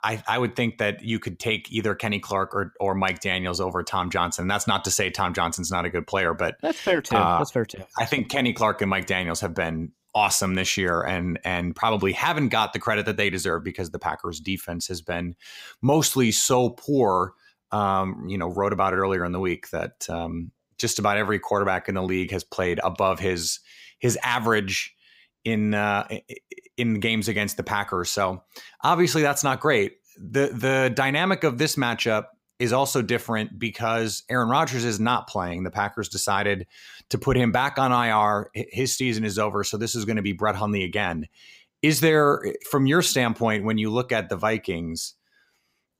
I, I would think that you could take either Kenny Clark or or Mike Daniels over Tom Johnson. That's not to say Tom Johnson's not a good player, but that's fair too. Uh, that's fair too. That's I think fair. Kenny Clark and Mike Daniels have been Awesome this year, and and probably haven't got the credit that they deserve because the Packers' defense has been mostly so poor. Um, you know, wrote about it earlier in the week that um, just about every quarterback in the league has played above his his average in uh, in games against the Packers. So obviously, that's not great. The the dynamic of this matchup is also different because Aaron Rodgers is not playing the Packers decided to put him back on IR his season is over so this is going to be Brett Hundley again is there from your standpoint when you look at the Vikings